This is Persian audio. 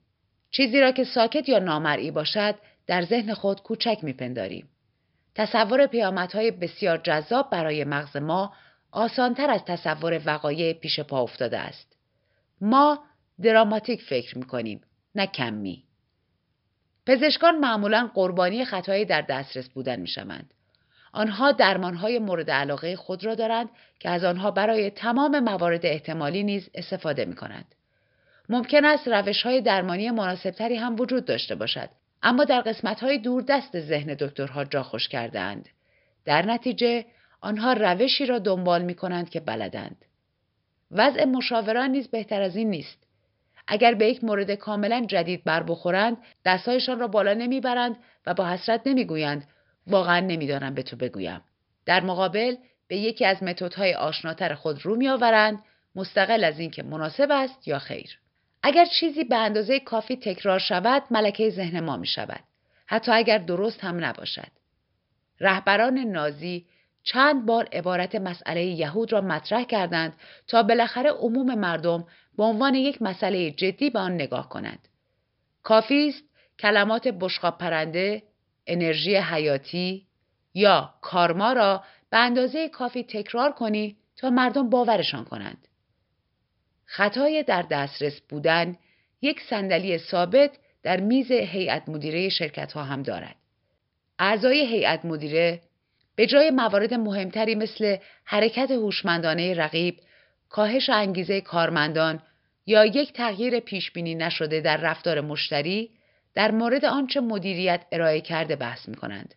چیزی را که ساکت یا نامرئی باشد در ذهن خود کوچک میپنداریم. تصور پیامت های بسیار جذاب برای مغز ما آسانتر از تصور وقایع پیش پا افتاده است. ما دراماتیک فکر می کنیم، نه کمی. کم پزشکان معمولا قربانی خطایی در دسترس بودن می شمند. آنها درمان های مورد علاقه خود را دارند که از آنها برای تمام موارد احتمالی نیز استفاده می کند. ممکن است روش های درمانی مناسبتری هم وجود داشته باشد اما در قسمت های دور دست ذهن دکترها جا خوش در نتیجه آنها روشی را دنبال می کنند که بلدند. وضع مشاوران نیز بهتر از این نیست. اگر به یک مورد کاملا جدید بر بخورند، دستایشان را بالا نمی برند و با حسرت نمی گویند. واقعا نمی به تو بگویم. در مقابل، به یکی از متودهای آشناتر خود رو می آورند، مستقل از اینکه مناسب است یا خیر. اگر چیزی به اندازه کافی تکرار شود، ملکه ذهن ما می شود، حتی اگر درست هم نباشد. رهبران نازی چند بار عبارت مسئله یهود را مطرح کردند تا بالاخره عموم مردم به عنوان یک مسئله جدی به آن نگاه کنند. کافی است کلمات بشقاپ پرنده، انرژی حیاتی یا کارما را به اندازه کافی تکرار کنی تا مردم باورشان کنند. خطای در دسترس بودن یک صندلی ثابت در میز هیئت مدیره شرکت ها هم دارد. اعضای هیئت مدیره به جای موارد مهمتری مثل حرکت هوشمندانه رقیب، کاهش انگیزه کارمندان یا یک تغییر پیش بینی نشده در رفتار مشتری در مورد آنچه مدیریت ارائه کرده بحث می کنند.